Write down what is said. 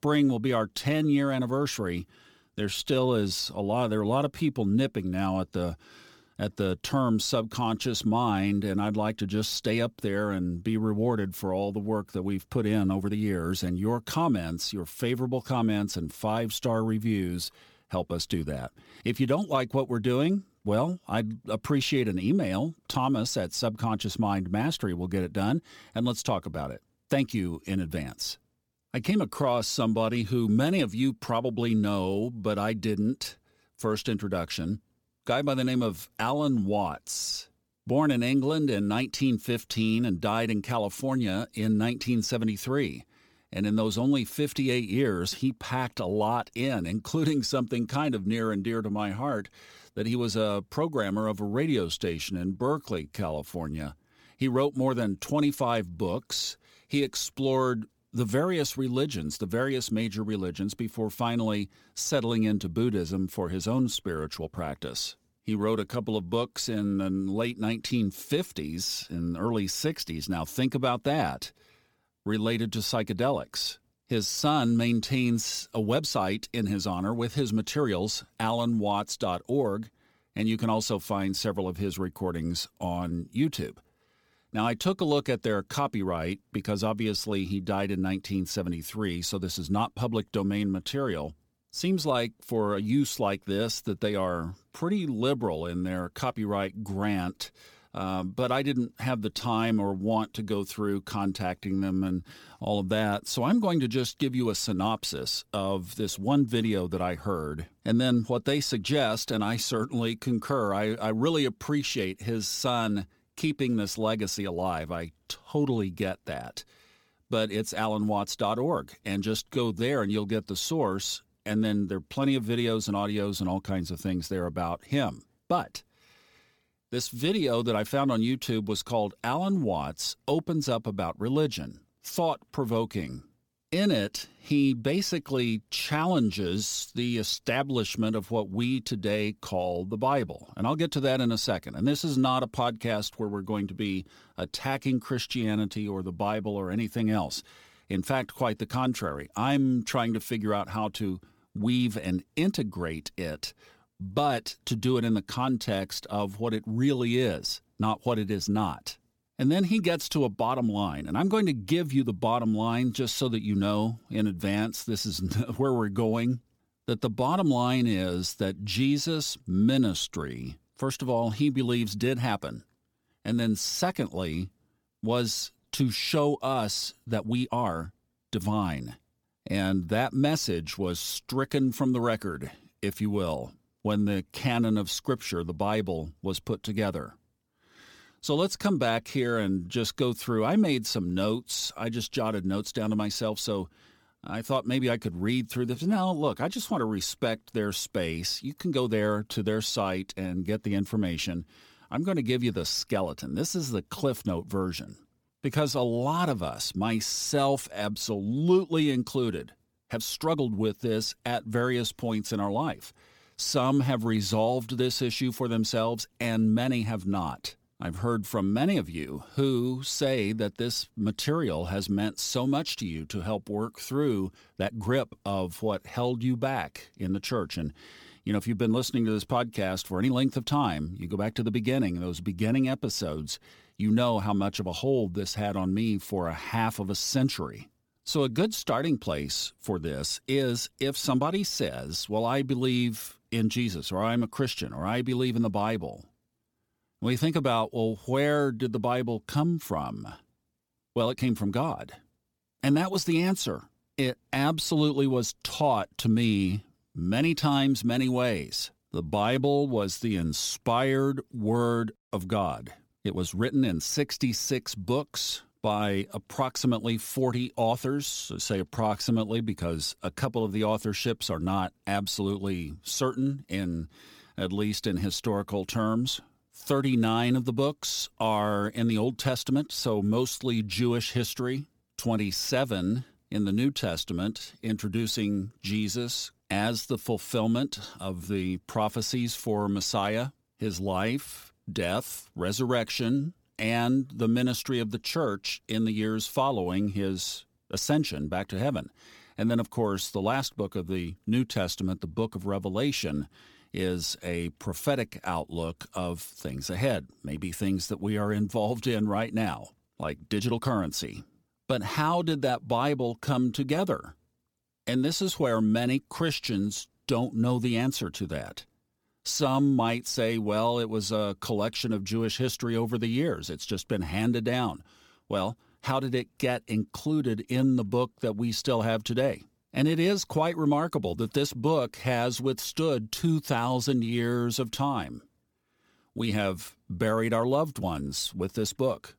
will be our 10 year anniversary there still is a lot of, there are a lot of people nipping now at the at the term subconscious mind and i'd like to just stay up there and be rewarded for all the work that we've put in over the years and your comments your favorable comments and five star reviews help us do that if you don't like what we're doing well i'd appreciate an email thomas at subconscious mind mastery will get it done and let's talk about it thank you in advance. i came across somebody who many of you probably know but i didn't first introduction guy by the name of alan watts born in england in nineteen fifteen and died in california in nineteen seventy three. And in those only 58 years, he packed a lot in, including something kind of near and dear to my heart that he was a programmer of a radio station in Berkeley, California. He wrote more than 25 books. He explored the various religions, the various major religions, before finally settling into Buddhism for his own spiritual practice. He wrote a couple of books in the late 1950s and early 60s. Now, think about that. Related to psychedelics. His son maintains a website in his honor with his materials, Alanwatts.org, and you can also find several of his recordings on YouTube. Now I took a look at their copyright because obviously he died in nineteen seventy three, so this is not public domain material. Seems like for a use like this that they are pretty liberal in their copyright grant. Uh, but I didn't have the time or want to go through contacting them and all of that. So I'm going to just give you a synopsis of this one video that I heard and then what they suggest. And I certainly concur. I, I really appreciate his son keeping this legacy alive. I totally get that. But it's alanwatts.org. And just go there and you'll get the source. And then there are plenty of videos and audios and all kinds of things there about him. But. This video that I found on YouTube was called Alan Watts Opens Up About Religion, thought provoking. In it, he basically challenges the establishment of what we today call the Bible. And I'll get to that in a second. And this is not a podcast where we're going to be attacking Christianity or the Bible or anything else. In fact, quite the contrary. I'm trying to figure out how to weave and integrate it. But to do it in the context of what it really is, not what it is not. And then he gets to a bottom line. And I'm going to give you the bottom line just so that you know in advance this is where we're going. That the bottom line is that Jesus' ministry, first of all, he believes did happen. And then secondly, was to show us that we are divine. And that message was stricken from the record. If you will, when the canon of scripture, the Bible, was put together. So let's come back here and just go through. I made some notes. I just jotted notes down to myself. So I thought maybe I could read through this. Now, look, I just want to respect their space. You can go there to their site and get the information. I'm going to give you the skeleton. This is the Cliff Note version. Because a lot of us, myself absolutely included, have struggled with this at various points in our life some have resolved this issue for themselves and many have not i've heard from many of you who say that this material has meant so much to you to help work through that grip of what held you back in the church and you know if you've been listening to this podcast for any length of time you go back to the beginning those beginning episodes you know how much of a hold this had on me for a half of a century so, a good starting place for this is if somebody says, Well, I believe in Jesus, or I'm a Christian, or I believe in the Bible. We think about, Well, where did the Bible come from? Well, it came from God. And that was the answer. It absolutely was taught to me many times, many ways. The Bible was the inspired word of God, it was written in 66 books by approximately 40 authors, I say approximately because a couple of the authorships are not absolutely certain in at least in historical terms. 39 of the books are in the Old Testament, so mostly Jewish history, 27 in the New Testament, introducing Jesus as the fulfillment of the prophecies for Messiah, his life, death, resurrection, and the ministry of the church in the years following his ascension back to heaven. And then, of course, the last book of the New Testament, the book of Revelation, is a prophetic outlook of things ahead, maybe things that we are involved in right now, like digital currency. But how did that Bible come together? And this is where many Christians don't know the answer to that. Some might say, well, it was a collection of Jewish history over the years. It's just been handed down. Well, how did it get included in the book that we still have today? And it is quite remarkable that this book has withstood 2,000 years of time. We have buried our loved ones with this book.